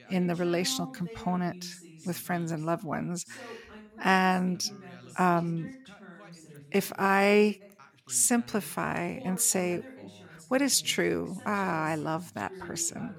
in the relational component with friends and loved ones. And um, if I simplify and say, what is true? Ah, I love that person.